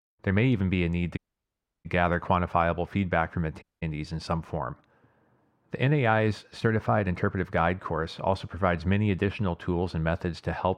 there may even be a need to gather quantifiable feedback from attendees in some form. The NAI's Certified Interpretive Guide course also provides many additional tools and methods to